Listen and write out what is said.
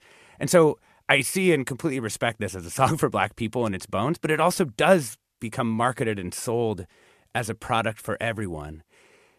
And so, I see and completely respect this as a song for Black people and its bones, but it also does become marketed and sold as a product for everyone.